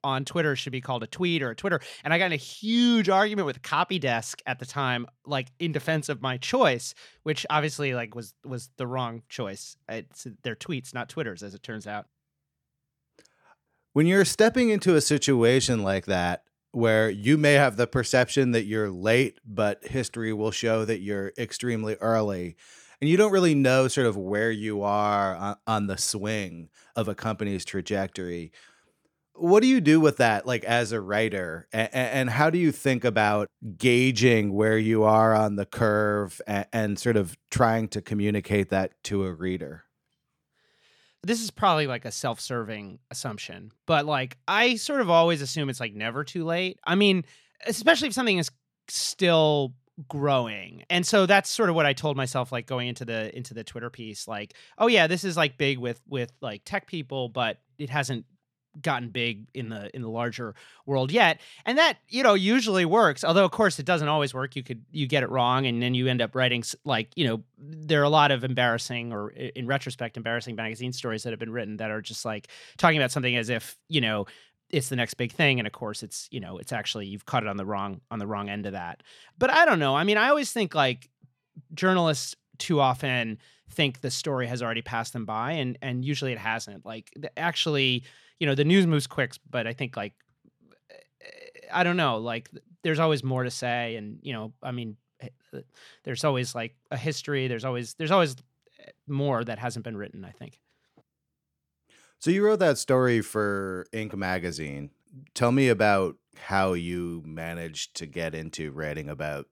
on Twitter should be called a tweet or a twitter and i got in a huge argument with copy desk at the time like in defense of my choice which obviously like was was the wrong choice it's their tweets not twitters as it turns out when you're stepping into a situation like that where you may have the perception that you're late, but history will show that you're extremely early. And you don't really know sort of where you are on, on the swing of a company's trajectory. What do you do with that, like as a writer? A- and how do you think about gauging where you are on the curve and, and sort of trying to communicate that to a reader? This is probably like a self-serving assumption. But like I sort of always assume it's like never too late. I mean, especially if something is still growing. And so that's sort of what I told myself like going into the into the Twitter piece like, oh yeah, this is like big with with like tech people, but it hasn't gotten big in the in the larger world yet and that you know usually works although of course it doesn't always work you could you get it wrong and then you end up writing like you know there are a lot of embarrassing or in retrospect embarrassing magazine stories that have been written that are just like talking about something as if you know it's the next big thing and of course it's you know it's actually you've caught it on the wrong on the wrong end of that but i don't know i mean i always think like journalists too often think the story has already passed them by and and usually it hasn't like actually you know the news moves quicks but i think like i don't know like there's always more to say and you know i mean there's always like a history there's always there's always more that hasn't been written i think so you wrote that story for Inc. magazine tell me about how you managed to get into writing about